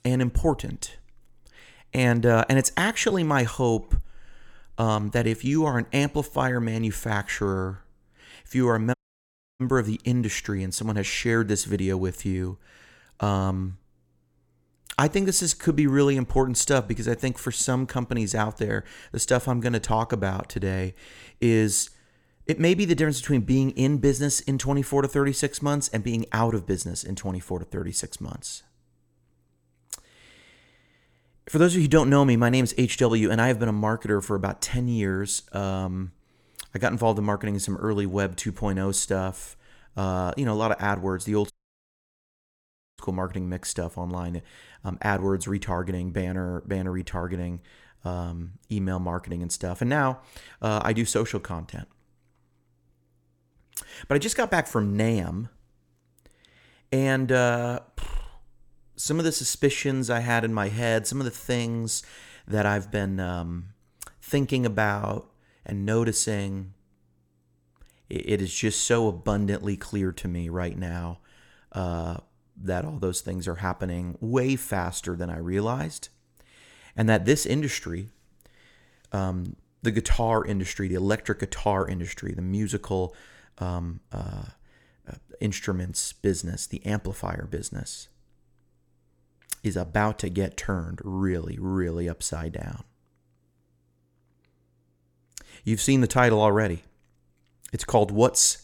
and important, and uh, and it's actually my hope um, that if you are an amplifier manufacturer. If you are a member of the industry and someone has shared this video with you, um, I think this is could be really important stuff because I think for some companies out there, the stuff I'm gonna talk about today is it may be the difference between being in business in 24 to 36 months and being out of business in 24 to 36 months. For those of you who don't know me, my name is HW and I have been a marketer for about 10 years. Um i got involved in marketing some early web 2.0 stuff uh, you know a lot of adwords the old school marketing mix stuff online um, adwords retargeting banner banner retargeting um, email marketing and stuff and now uh, i do social content but i just got back from nam and uh, some of the suspicions i had in my head some of the things that i've been um, thinking about and noticing it is just so abundantly clear to me right now uh, that all those things are happening way faster than I realized. And that this industry, um, the guitar industry, the electric guitar industry, the musical um, uh, instruments business, the amplifier business, is about to get turned really, really upside down. You've seen the title already. It's called What's